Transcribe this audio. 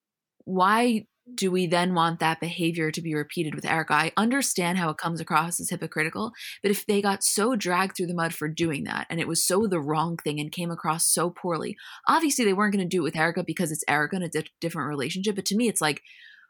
why? Do we then want that behavior to be repeated with Erica? I understand how it comes across as hypocritical, but if they got so dragged through the mud for doing that and it was so the wrong thing and came across so poorly, obviously they weren't going to do it with Erica because it's Erica in a different relationship. But to me, it's like